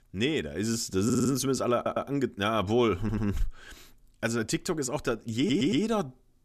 Nee, da ist es. Da sind es zumindest alle ange. Na, ja, wohl. Also, TikTok ist auch da. Jeder